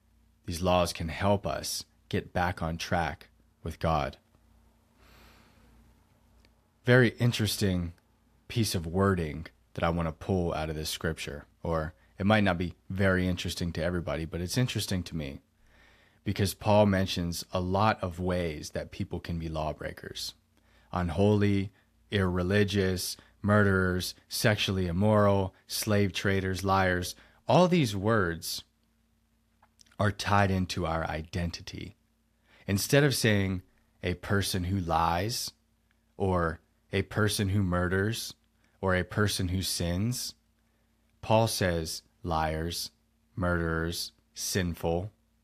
These laws can help us get back on track with God. Very interesting piece of wording that I want to pull out of this scripture. Or it might not be very interesting to everybody, but it's interesting to me because Paul mentions a lot of ways that people can be lawbreakers. Unholy, irreligious, murderers, sexually immoral, slave traders, liars, all these words are tied into our identity. Instead of saying a person who lies, or a person who murders, or a person who sins, Paul says liars, murderers, sinful.